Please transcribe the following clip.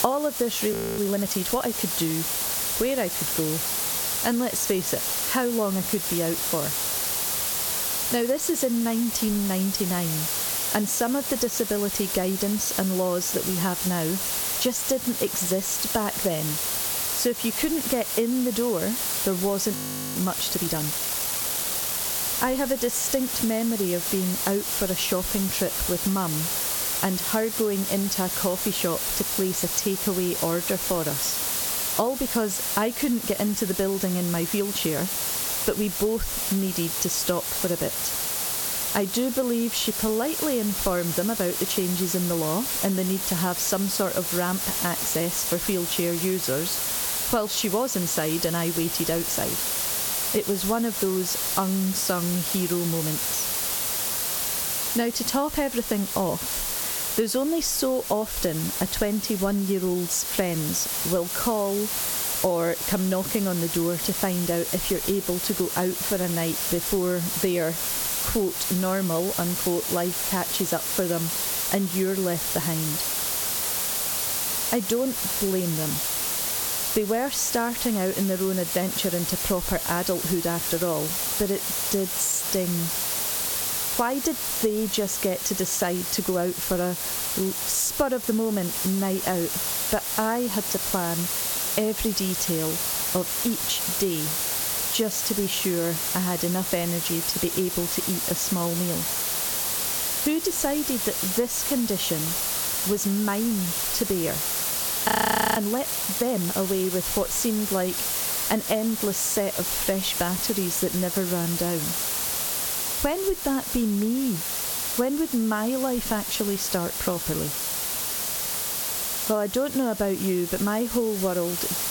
All of this really limited what I could do, where I could go, and let's face it, how long I could be out for. Now, this is in 1999, and some of the disability guidance and laws that we have now just didn't exist back then. So, if you couldn't get in the door, there wasn't much to be done. I have a distinct memory of being out for a shopping trip with mum and her going into a coffee shop to place a takeaway order for us all because I couldn't get into the building in my wheelchair but we both needed to stop for a bit i do believe she politely informed them about the changes in the law and the need to have some sort of ramp access for wheelchair users while she was inside and i waited outside it was one of those unsung hero moments. Now, to top everything off, there's only so often a 21 year old's friends will call or come knocking on the door to find out if you're able to go out for a night before their quote normal unquote life catches up for them and you're left behind. I don't blame them. They were starting out in their own adventure into proper adulthood after all, but it did sting. Why did they just get to decide to go out for a spur of the moment night out? But I had to plan every detail of each day just to be sure I had enough energy to be able to eat a small meal. Who decided that this condition was mine to bear and let? Them away with what seemed like an endless set of fresh batteries that never ran down. When would that be me? When would my life actually start properly? Well, I don't know about you, but my whole world